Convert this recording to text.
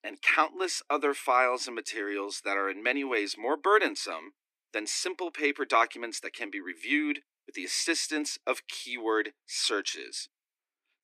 and countless other files and materials that are in many ways more burdensome than simple paper documents that can be reviewed with the assistance of keyword searches.